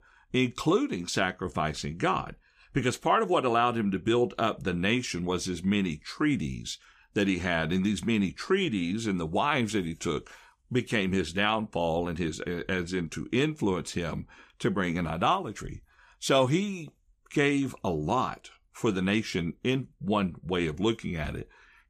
including sacrificing God. Because part of what allowed him to build up the nation was his many treaties. That he had in these many treaties and the wives that he took became his downfall and his, as in to influence him to bring in idolatry. So he gave a lot for the nation in one way of looking at it. And